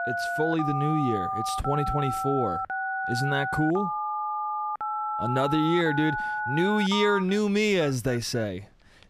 It's fully the new year. It's 2024. Isn't that cool? Another year, dude. New year, new me, as they say.